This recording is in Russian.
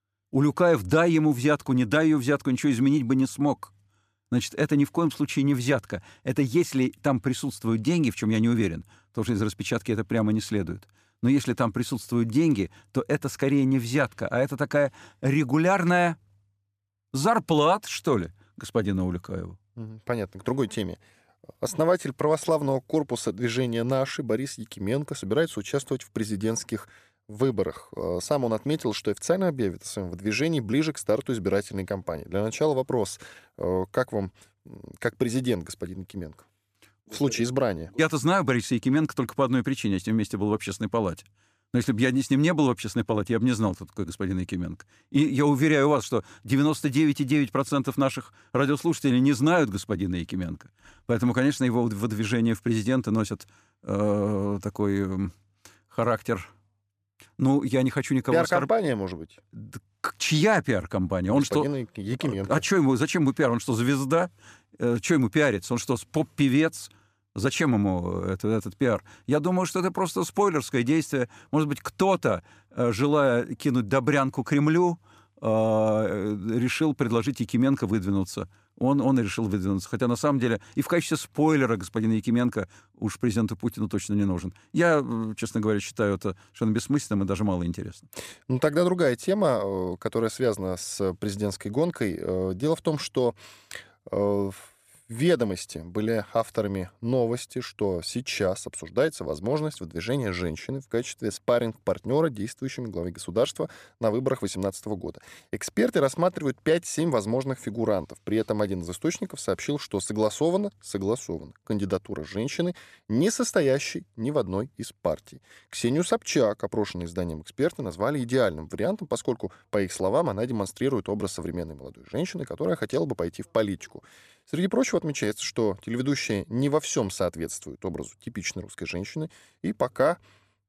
Улюкаев, дай ему взятку, не дай ее взятку, ничего изменить бы не смог. Значит, это ни в коем случае не взятка. Это если там присутствуют деньги, в чем я не уверен, потому что из распечатки это прямо не следует. Но если там присутствуют деньги, то это скорее не взятка, а это такая регулярная зарплата, что ли, господина Улюкаева. Понятно, к другой теме. Основатель православного корпуса движения «Наши» Борис Якименко собирается участвовать в президентских выборах. Сам он отметил, что официально объявит о своем выдвижении ближе к старту избирательной кампании. Для начала вопрос. Как вам, как президент господин Якименко в случае избрания? Я-то знаю Бориса Якименко только по одной причине. Я с ним вместе был в общественной палате. Но если бы я с ним не был в общественной палате, я бы не знал, кто такой господин Якименко. И я уверяю вас, что 99,9% наших радиослушателей не знают господина Якименко. Поэтому, конечно, его выдвижение в президенты носят э-э- такой характер ну, я не хочу никого. Пиар-компания, стар... может быть? Чья пиар-компания? И... Он что а, а ему? Зачем ему пиар? Он что, звезда? Что ему пиарец? Он что, поп-певец? Зачем ему этот пиар? Этот я думаю, что это просто спойлерское действие. Может быть, кто-то, желая кинуть Добрянку Кремлю, решил предложить Якименко выдвинуться. Он, он и решил выдвинуться. Хотя, на самом деле, и в качестве спойлера господина Якименко уж президенту Путину точно не нужен. Я, честно говоря, считаю это совершенно бессмысленным и даже малоинтересным. Ну, тогда другая тема, которая связана с президентской гонкой. Дело в том, что... Ведомости были авторами новости, что сейчас обсуждается возможность выдвижения женщины в качестве спаринг партнера действующими главе государства на выборах 2018 года. Эксперты рассматривают 5-7 возможных фигурантов. При этом один из источников сообщил, что согласована, согласовано. кандидатура женщины, не состоящей ни в одной из партий. Ксению Собчак, опрошенные изданием эксперта, назвали идеальным вариантом, поскольку, по их словам, она демонстрирует образ современной молодой женщины, которая хотела бы пойти в политику. Среди прочего отмечается, что телеведущая не во всем соответствует образу типичной русской женщины и пока